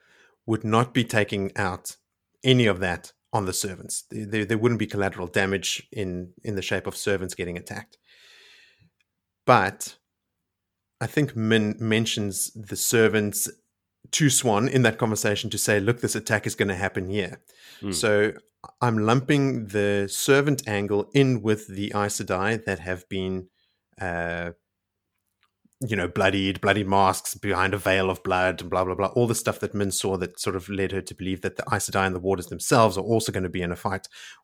would not be taking out any of that on the servants. There, there wouldn't be collateral damage in, in the shape of servants getting attacked. But I think Min mentions the servants to Swan in that conversation to say, look, this attack is going to happen here. Hmm. So I'm lumping the servant angle in with the Aes that have been. Uh, you know, bloodied, bloody masks behind a veil of blood and blah, blah, blah, all the stuff that Min saw that sort of led her to believe that the Aes Sedai and the waters themselves are also going to be in a fight